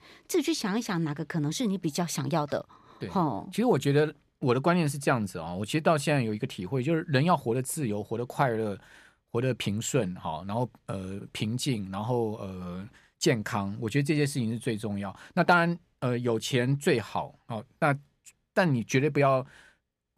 ？自己去想一想，哪个可能是你比较想要的？对，其实我觉得我的观念是这样子啊、哦，我其实到现在有一个体会，就是人要活得自由，活得快乐，活得平顺，好，然后呃平静，然后呃健康，我觉得这些事情是最重要。那当然呃有钱最好哦，那但你绝对不要